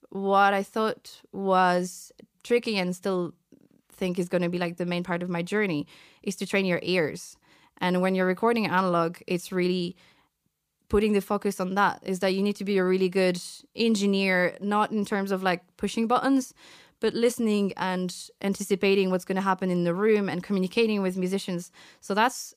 what i thought was tricky and still think is going to be like the main part of my journey is to train your ears and when you're recording analog it's really Putting the focus on that is that you need to be a really good engineer, not in terms of like pushing buttons, but listening and anticipating what's going to happen in the room and communicating with musicians. So that's